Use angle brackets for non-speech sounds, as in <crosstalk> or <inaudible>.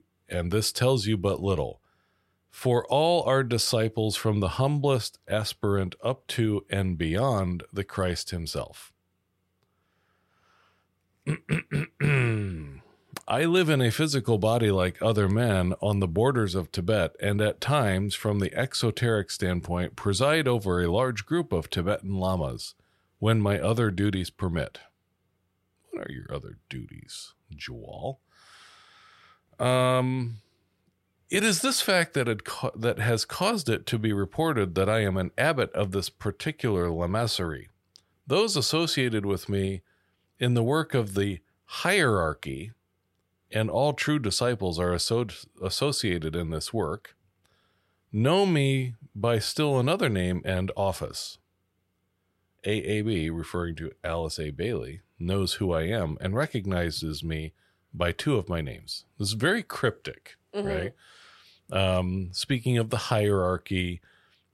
And this tells you but little. For all are disciples from the humblest aspirant up to and beyond the Christ Himself. <clears throat> I live in a physical body like other men on the borders of Tibet, and at times, from the exoteric standpoint, preside over a large group of Tibetan lamas when my other duties permit. What are your other duties, Jawal? Um It is this fact that it co- that has caused it to be reported that I am an abbot of this particular lemesery. Those associated with me in the work of the hierarchy, and all true disciples are aso- associated in this work, know me by still another name and office. AAB, referring to Alice A. Bailey, knows who I am and recognizes me by two of my names this is very cryptic mm-hmm. right um speaking of the hierarchy